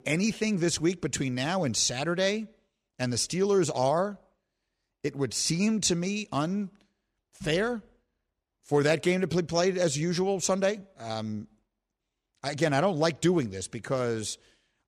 anything this week between now and saturday and the steelers are it would seem to me unfair for that game to be played as usual sunday um, again i don't like doing this because